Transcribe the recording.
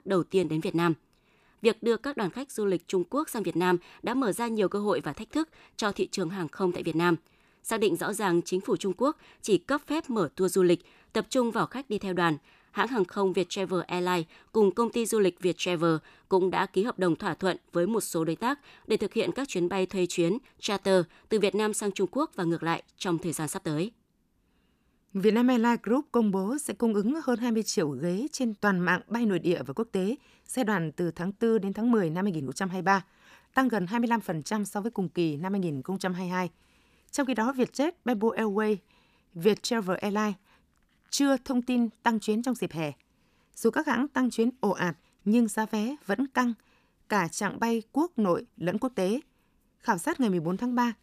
đầu tiên đến việt nam việc đưa các đoàn khách du lịch trung quốc sang việt nam đã mở ra nhiều cơ hội và thách thức cho thị trường hàng không tại việt nam xác định rõ ràng chính phủ trung quốc chỉ cấp phép mở tour du lịch tập trung vào khách đi theo đoàn hãng hàng không viettravel airlines cùng công ty du lịch viettravel cũng đã ký hợp đồng thỏa thuận với một số đối tác để thực hiện các chuyến bay thuê chuyến charter từ việt nam sang trung quốc và ngược lại trong thời gian sắp tới Vietnam Airlines Group công bố sẽ cung ứng hơn 20 triệu ghế trên toàn mạng bay nội địa và quốc tế xe đoạn từ tháng 4 đến tháng 10 năm 2023, tăng gần 25% so với cùng kỳ năm 2022. Trong khi đó, Vietjet, Airway Airways, Viettravel Airlines chưa thông tin tăng chuyến trong dịp hè. Dù các hãng tăng chuyến ồ ạt, nhưng giá vé vẫn căng cả trạng bay quốc nội lẫn quốc tế. Khảo sát ngày 14 tháng 3